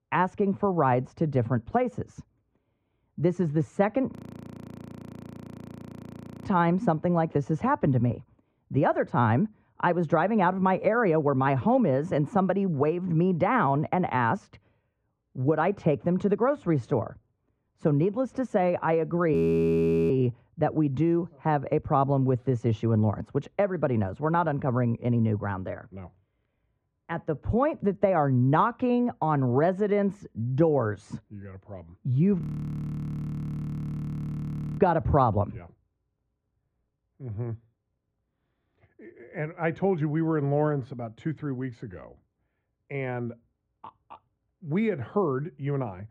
asking for rides to different places. This is the second time something like this has happened to me. The other time, I was driving out of my area where my home is and somebody waved me down and asked, Would I take them to the grocery store? So needless to say I agree that we do have a problem with this issue in Lawrence which everybody knows. We're not uncovering any new ground there. No. At the point that they are knocking on residents' doors, you got a problem. You've got a problem. Yeah. Mhm. And I told you we were in Lawrence about 2-3 weeks ago and we had heard you and I